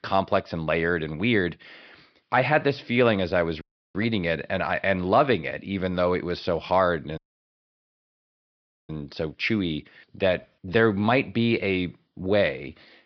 complex and layered and weird i had this feeling as i was reading it and i and loving it even though it was so hard and so chewy that there might be a way